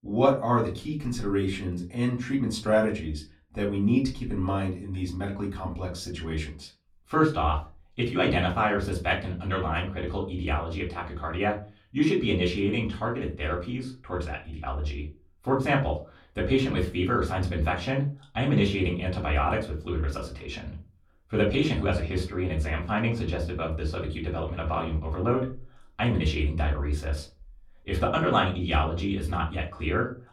what are the key considerations and treatment strategies that we need to keep in mind in these medically complex situations? First off, if you identify or suspect an underlying critical etiology of tachycardia, you should be initiating targeted therapies towards that etiology. For example, the patient with fever or signs of infection, I am initiating antibiotics with fluid resuscitation. For the patient who has a history and exam findings suggestive of the subacute development of volume overload, I am initiating diuresis. If the underlying etiology is not yet clear,